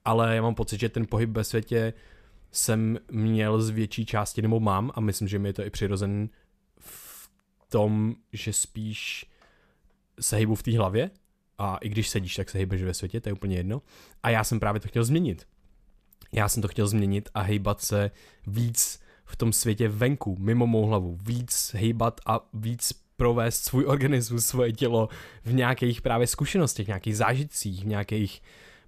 Ale já mám pocit, že ten pohyb ve světě jsem měl z větší části nebo mám a myslím, že mi je to i přirozen v tom, že spíš se hejbu v té hlavě a i když sedíš, tak se hýbeš ve světě, to je úplně jedno. A já jsem právě to chtěl změnit. Já jsem to chtěl změnit a hejbat se víc v tom světě venku, mimo mou hlavu, víc hýbat a víc provést svůj organismus svoje tělo v nějakých právě zkušenostech, nějakých zážitcích, v nějakých,